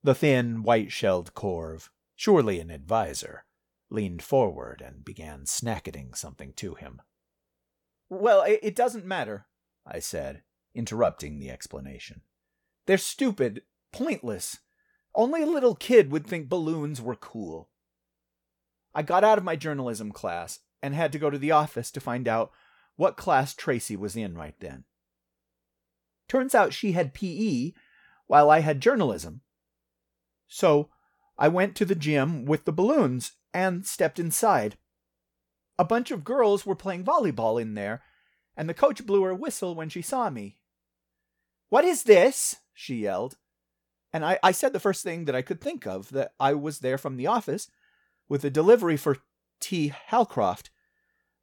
The thin, white shelled corv, surely an advisor, leaned forward and began snacketing something to him. Well, it doesn't matter, I said, interrupting the explanation. They're stupid, pointless. Only a little kid would think balloons were cool. I got out of my journalism class and had to go to the office to find out what class Tracy was in right then. Turns out she had P.E. while I had journalism. So I went to the gym with the balloons and stepped inside. A bunch of girls were playing volleyball in there, and the coach blew her a whistle when she saw me. What is this? she yelled. And I, I said the first thing that I could think of that I was there from the office with a delivery for T. Halcroft.